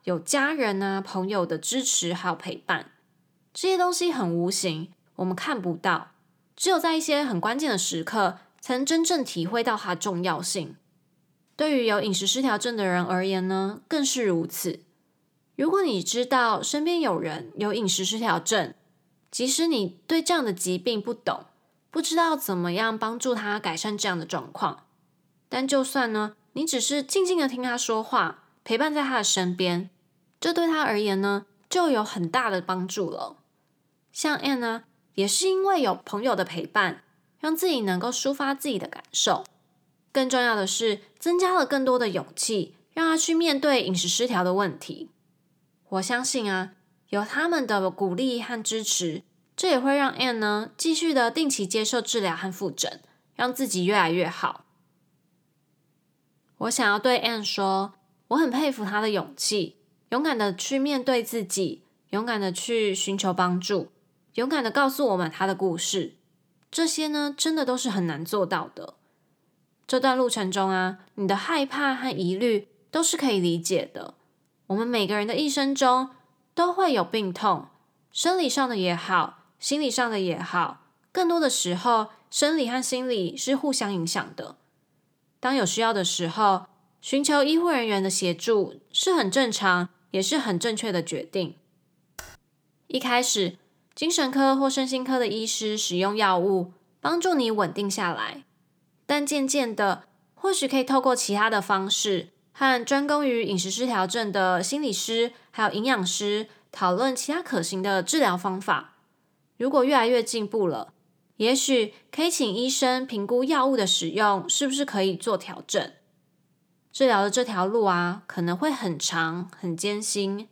有家人啊、朋友的支持还有陪伴。这些东西很无形，我们看不到，只有在一些很关键的时刻，才能真正体会到它重要性。对于有饮食失调症的人而言呢，更是如此。如果你知道身边有人有饮食失调症，即使你对这样的疾病不懂，不知道怎么样帮助他改善这样的状况，但就算呢，你只是静静的听他说话，陪伴在他的身边，这对他而言呢，就有很大的帮助了。像 Ann 呢，也是因为有朋友的陪伴，让自己能够抒发自己的感受，更重要的是，增加了更多的勇气，让他去面对饮食失调的问题。我相信啊，有他们的鼓励和支持，这也会让 Anne 呢继续的定期接受治疗和复诊，让自己越来越好。我想要对 Anne 说，我很佩服她的勇气，勇敢的去面对自己，勇敢的去寻求帮助，勇敢的告诉我们她的故事。这些呢，真的都是很难做到的。这段路程中啊，你的害怕和疑虑都是可以理解的。我们每个人的一生中都会有病痛，生理上的也好，心理上的也好。更多的时候，生理和心理是互相影响的。当有需要的时候，寻求医护人员的协助是很正常，也是很正确的决定。一开始，精神科或身心科的医师使用药物帮助你稳定下来，但渐渐的，或许可以透过其他的方式。和专攻于饮食失调症的心理师，还有营养师讨论其他可行的治疗方法。如果越来越进步了，也许可以请医生评估药物的使用是不是可以做调整。治疗的这条路啊，可能会很长很艰辛